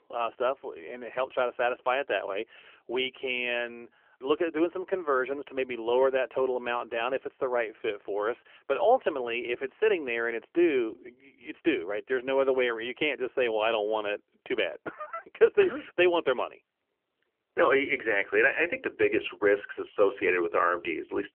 uh, stuff and help try to satisfy it that way. We can look at doing some conversions to maybe lower that total amount down if it's the right fit for us. But ultimately, if it's sitting there and it's due, it's due. Right? There's no other way. You can't just say, "Well, I don't want it." Too bad, because they, mm-hmm. they want their money. No, exactly. And I think the biggest risks associated with RMDs, at least